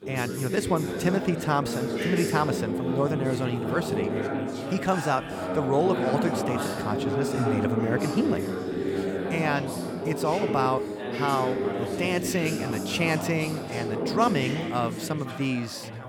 and you know this one Timothy Thompson Timothy Thomason from Northern Arizona University he comes out the role of altered states of consciousness in Native American healing and it's all about how the dancing and the chanting and the drumming of some of these